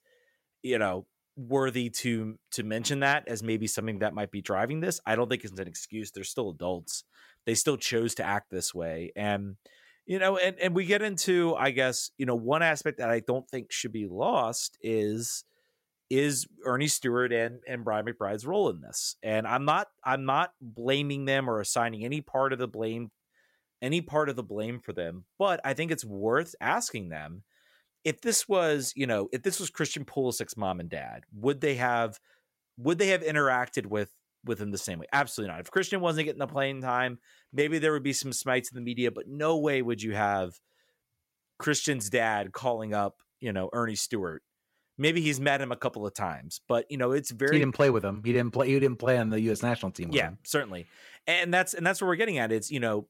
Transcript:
you know worthy to to mention that as maybe something that might be driving this i don't think it's an excuse they're still adults they still chose to act this way and you know and and we get into i guess you know one aspect that i don't think should be lost is is ernie stewart and and brian mcbride's role in this and i'm not i'm not blaming them or assigning any part of the blame any part of the blame for them but i think it's worth asking them if this was, you know, if this was Christian Pulisic's mom and dad, would they have, would they have interacted with with him the same way? Absolutely not. If Christian wasn't getting the playing time, maybe there would be some smites in the media, but no way would you have Christian's dad calling up, you know, Ernie Stewart. Maybe he's met him a couple of times, but you know, it's very. He didn't play with him. He didn't play. He didn't play on the U.S. national team. With yeah, him. certainly. And that's and that's what we're getting at. It's you know.